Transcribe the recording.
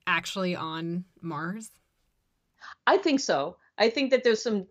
actually on mars i think so i think that there's some